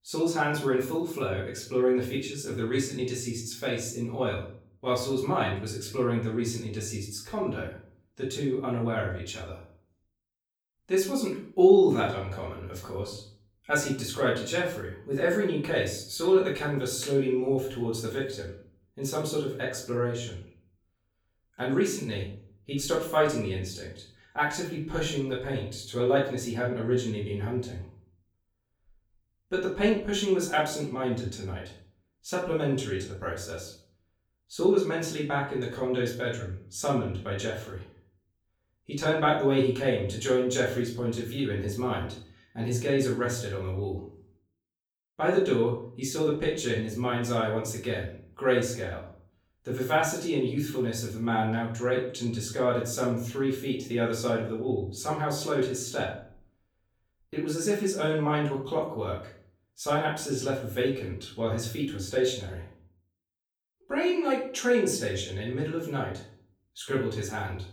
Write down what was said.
Saul's hands were in full flow exploring the features of the recently deceased's face in oil, while Saul's mind was exploring the recently deceased's condo, the two unaware of each other. This wasn't all that uncommon, of course. As he'd described to Geoffrey, with every new case, Saul let the canvas slowly morph towards the victim, in some sort of exploration. And recently, he'd stopped fighting the instinct, actively pushing the paint to a likeness he hadn't originally been hunting. But the paint pushing was absent minded tonight, supplementary to the process. Saul was mentally back in the condo's bedroom, summoned by Geoffrey. He turned back the way he came to join Geoffrey's point of view in his mind and his gaze arrested on the wall by the door he saw the picture in his mind's eye once again grayscale the vivacity and youthfulness of the man now draped and discarded some 3 feet the other side of the wall somehow slowed his step it was as if his own mind were clockwork synapses left vacant while his feet were stationary brain like train station in middle of night scribbled his hand